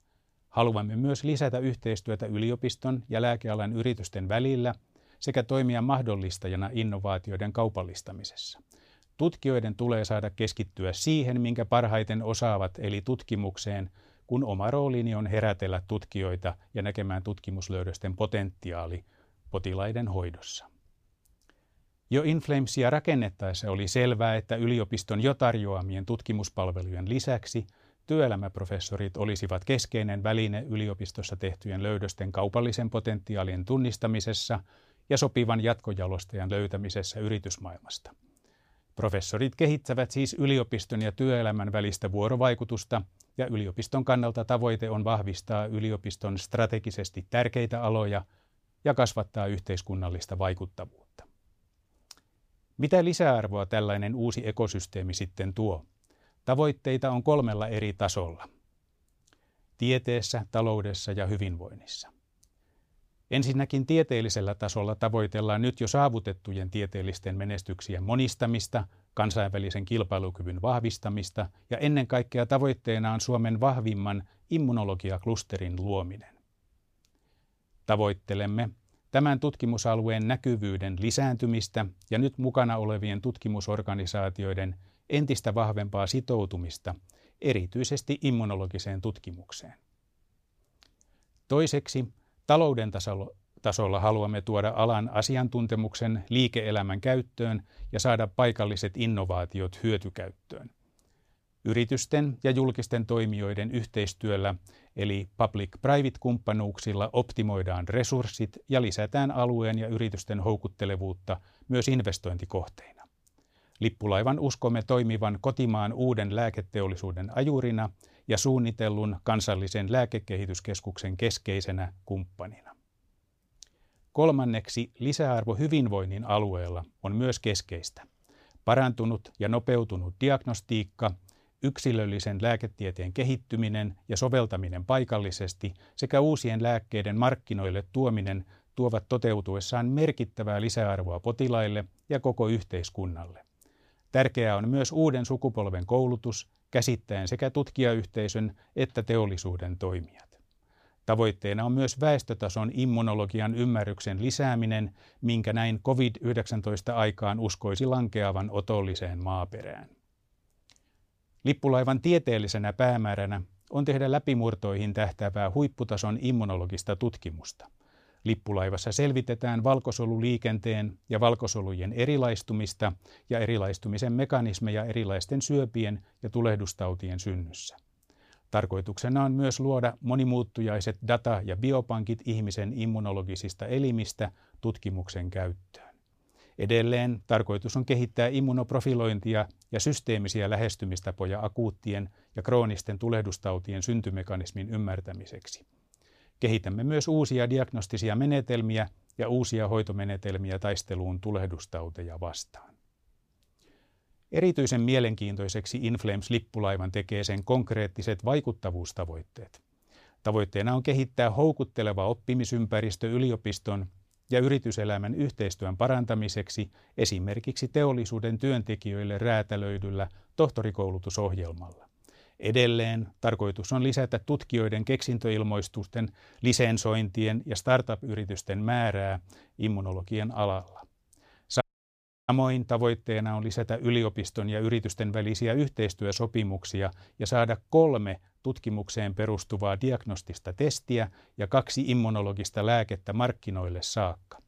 Haluamme myös lisätä yhteistyötä yliopiston ja lääkealan yritysten välillä sekä toimia mahdollistajana innovaatioiden kaupallistamisessa. Tutkijoiden tulee saada keskittyä siihen, minkä parhaiten osaavat, eli tutkimukseen, kun oma roolini on herätellä tutkijoita ja näkemään tutkimuslöydösten potentiaali potilaiden hoidossa. Jo Inflamesia rakennettaessa oli selvää, että yliopiston jo tarjoamien tutkimuspalvelujen lisäksi työelämäprofessorit olisivat keskeinen väline yliopistossa tehtyjen löydösten kaupallisen potentiaalien tunnistamisessa ja sopivan jatkojalostajan löytämisessä yritysmaailmasta. Professorit kehittävät siis yliopiston ja työelämän välistä vuorovaikutusta ja yliopiston kannalta tavoite on vahvistaa yliopiston strategisesti tärkeitä aloja ja kasvattaa yhteiskunnallista vaikuttavuutta. Mitä lisäarvoa tällainen uusi ekosysteemi sitten tuo? Tavoitteita on kolmella eri tasolla, tieteessä, taloudessa ja hyvinvoinnissa. Ensinnäkin tieteellisellä tasolla tavoitellaan nyt jo saavutettujen tieteellisten menestyksiä monistamista, kansainvälisen kilpailukyvyn vahvistamista ja ennen kaikkea tavoitteena on Suomen vahvimman immunologia-klusterin luominen. Tavoittelemme tämän tutkimusalueen näkyvyyden lisääntymistä ja nyt mukana olevien tutkimusorganisaatioiden entistä vahvempaa sitoutumista, erityisesti immunologiseen tutkimukseen. Toiseksi talouden tasolla haluamme tuoda alan asiantuntemuksen liike-elämän käyttöön ja saada paikalliset innovaatiot hyötykäyttöön. Yritysten ja julkisten toimijoiden yhteistyöllä eli public-private-kumppanuuksilla optimoidaan resurssit ja lisätään alueen ja yritysten houkuttelevuutta myös investointikohteina. Lippulaivan uskomme toimivan kotimaan uuden lääketeollisuuden ajurina ja suunnitellun kansallisen lääkekehityskeskuksen keskeisenä kumppanina. Kolmanneksi lisäarvo hyvinvoinnin alueella on myös keskeistä. Parantunut ja nopeutunut diagnostiikka, yksilöllisen lääketieteen kehittyminen ja soveltaminen paikallisesti sekä uusien lääkkeiden markkinoille tuominen tuovat toteutuessaan merkittävää lisäarvoa potilaille ja koko yhteiskunnalle. Tärkeää on myös uuden sukupolven koulutus, käsittäen sekä tutkijayhteisön että teollisuuden toimijat. Tavoitteena on myös väestötason immunologian ymmärryksen lisääminen, minkä näin COVID-19-aikaan uskoisi lankeavan otolliseen maaperään. Lippulaivan tieteellisenä päämääränä on tehdä läpimurtoihin tähtävää huipputason immunologista tutkimusta. Lippulaivassa selvitetään valkosoluliikenteen ja valkosolujen erilaistumista ja erilaistumisen mekanismeja erilaisten syöpien ja tulehdustautien synnyssä. Tarkoituksena on myös luoda monimuuttujaiset data ja biopankit ihmisen immunologisista elimistä tutkimuksen käyttöön. Edelleen tarkoitus on kehittää immunoprofilointia ja systeemisiä lähestymistapoja akuuttien ja kroonisten tulehdustautien syntymekanismin ymmärtämiseksi. Kehitämme myös uusia diagnostisia menetelmiä ja uusia hoitomenetelmiä taisteluun tulehdustauteja vastaan. Erityisen mielenkiintoiseksi Inflames-lippulaivan tekee sen konkreettiset vaikuttavuustavoitteet. Tavoitteena on kehittää houkutteleva oppimisympäristö yliopiston ja yrityselämän yhteistyön parantamiseksi esimerkiksi teollisuuden työntekijöille räätälöidyllä tohtorikoulutusohjelmalla. Edelleen tarkoitus on lisätä tutkijoiden keksintöilmoistusten, lisensointien ja startup-yritysten määrää immunologian alalla. Samoin tavoitteena on lisätä yliopiston ja yritysten välisiä yhteistyösopimuksia ja saada kolme tutkimukseen perustuvaa diagnostista testiä ja kaksi immunologista lääkettä markkinoille saakka.